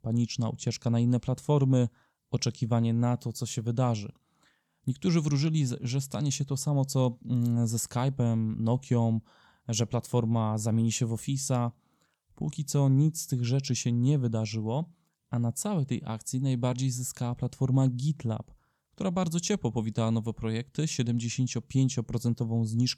paniczna ucieczka na inne platformy, oczekiwanie na to, co się wydarzy. Niektórzy wróżyli, że stanie się to samo co ze Skype'em, Nokią, że platforma zamieni się w Office'a. Póki co nic z tych rzeczy się nie wydarzyło, a na całej tej akcji najbardziej zyskała platforma GitLab. Która bardzo ciepło powitała nowe projekty, 75%